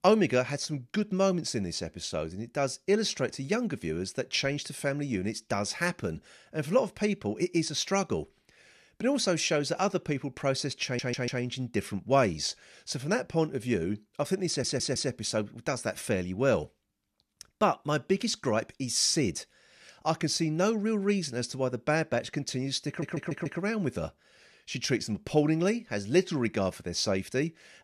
Omega had some good moments in this episode, and it does illustrate to younger viewers that change to family units does happen. And for a lot of people, it is a struggle. But it also shows that other people process change in different ways. So, from that point of view, I think this episode does that fairly well. But my biggest gripe is Sid. I can see no real reason as to why the Bad Batch continue to stick around with her. She treats them appallingly, has little regard for their safety,